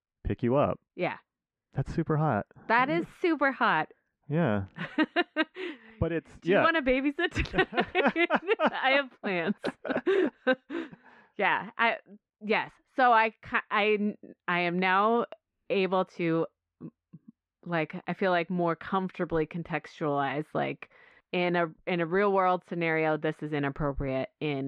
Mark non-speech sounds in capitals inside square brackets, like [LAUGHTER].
pick you up. Yeah. That's super hot. That mm-hmm. is super hot. Yeah. [LAUGHS] But it's, Do yeah. you want to babysit? Today? [LAUGHS] I have plans. [LAUGHS] yeah, I yes. So I I I am now able to, like, I feel like more comfortably contextualize. Like, in a in a real world scenario, this is inappropriate. In